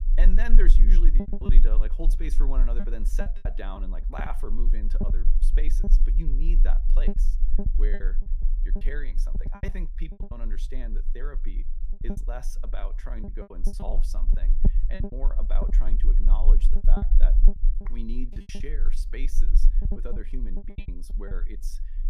and then there's usually the ability to like hold space for one another but then set that down and like laugh or move into other spaces but you need that place where you're carrying something i think people don't understand that therapy is less about trying to go and solve something and more about trying to acknowledge the fact that we need to share spaces with other human beings where it's